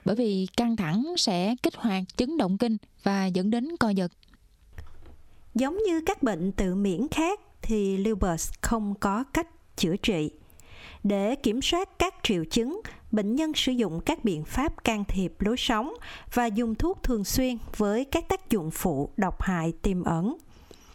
bởi vì căng thẳng sẽ kích hoạt chứng động kinh và dẫn đến co giật. Giống như các bệnh tự miễn khác thì lupus không có cách chữa trị. Để kiểm soát các triệu chứng, bệnh nhân sử dụng các biện pháp can thiệp lối sống và dùng thuốc thường xuyên với các tác dụng phụ độc hại tiềm ẩn.